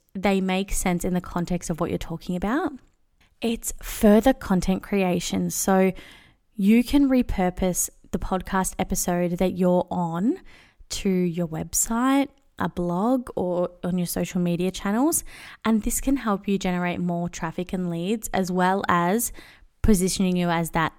they make sense in the context of what you're talking about. It's further content creation. So you can repurpose the podcast episode that you're on to your website, a blog, or on your social media channels. And this can help you generate more traffic and leads, as well as positioning you as that